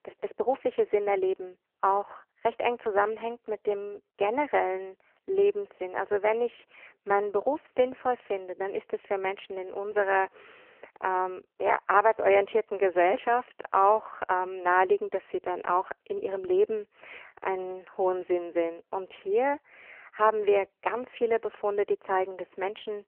dass das berufliche Sinn erleben auch recht eng zusammenhängt mit dem generellen Lebenssinn. Also wenn ich meinen Beruf sinnvoll finde, dann ist es für Menschen in unserer ähm, ja, arbeitsorientierten Gesellschaft auch ähm, naheliegen, dass sie dann auch in ihrem Leben einen hohen Sinn sehen. Und hier haben wir ganz viele Befunde, die zeigen, dass Menschen,